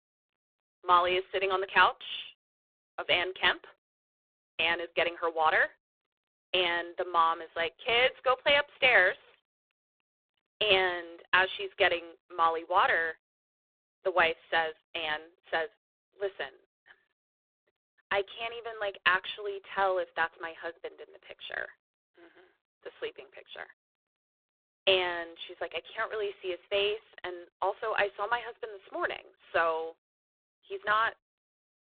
Molly is sitting on the couch of Ann Kemp. Anne is getting her water. And the mom is like, kids, go play upstairs. And as she's getting Molly water, the wife says, Ann says, listen, I can't even like actually tell if that's my husband in the picture. Mm-hmm. The sleeping picture and she's like i can't really see his face and also i saw my husband this morning so he's not